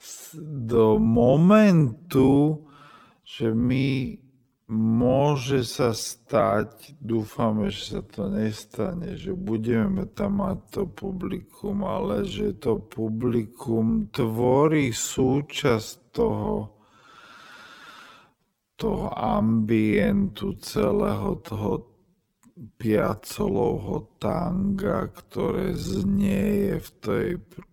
do momentu, že my môže sa stať, dúfame, že sa to nestane, že budeme tam mať to publikum, ale že to publikum tvorí súčasť toho, toho ambientu celého toho Piacolovho tanga, ktoré znieje v, v